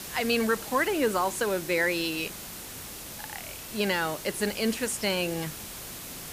i mean reporting is also a very you know it's an interesting